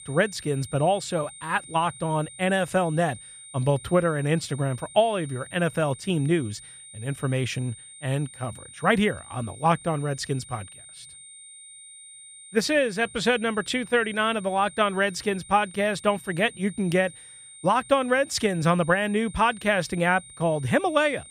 Redskins, but also at Locked On NFL Net on both Twitter and Instagram for all of your NFL team news and information and coverage right here on the Locked On Redskins podcast. This is episode number 239 of the Locked On Redskins podcast. Don't forget you can get Locked On Redskins on the brand new podcasting app called Himalaya.